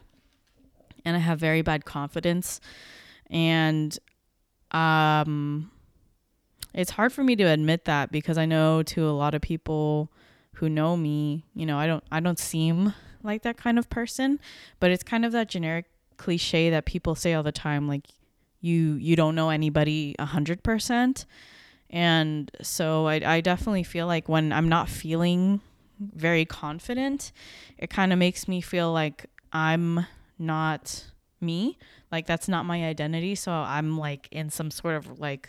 and I have very bad confidence. And um it's hard for me to admit that because I know to a lot of people who know me, you know, I don't I don't seem like that kind of person. But it's kind of that generic cliche that people say all the time, like you you don't know anybody a hundred percent and so I, I definitely feel like when I'm not feeling very confident, it kind of makes me feel like I'm not me. Like that's not my identity. So I'm like in some sort of like